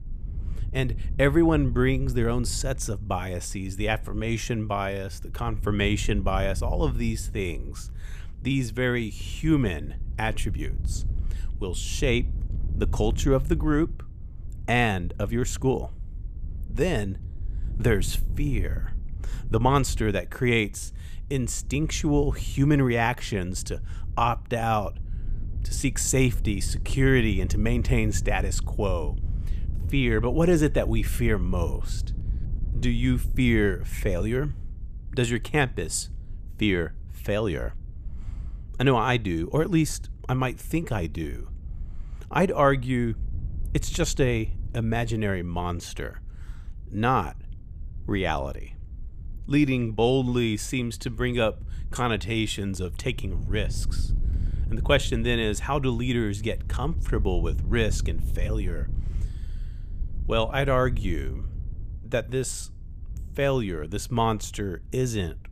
And everyone brings their own sets of biases the affirmation bias, the confirmation bias, all of these things, these very human attributes, will shape the culture of the group and of your school. then there's fear, the monster that creates instinctual human reactions to opt out, to seek safety, security, and to maintain status quo. fear, but what is it that we fear most? do you fear failure? does your campus fear failure? i know i do, or at least i might think i do. i'd argue it's just a Imaginary monster, not reality. Leading boldly seems to bring up connotations of taking risks. And the question then is how do leaders get comfortable with risk and failure? Well, I'd argue that this failure, this monster, isn't